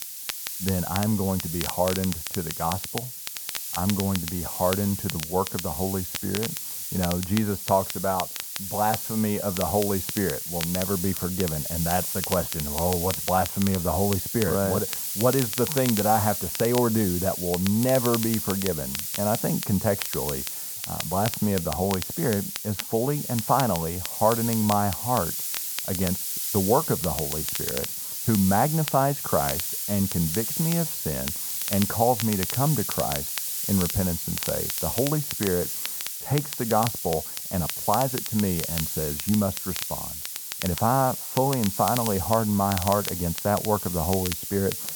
then I'm going to be hardened to the gospel. I'm going to be hardened to the work of the Holy Spirit. You know, Jesus talks about blasphemy of the Holy Spirit will never be forgiven. And that's the question. Oh, what's blasphemy of the Holy Spirit? Right. What, what is the thing that I have to say or do that will never be forgiven? And I think contextually, uh, blasphemy of the Holy Spirit is fully and finally hardening my heart against the work of the holy spirit who magnifies christ and convicts me of sin and calls me to come to christ in repentance and faith the holy spirit takes the gospel and applies it to me and says you must respond and if i fully and finally harden my heart against that work of the holy spirit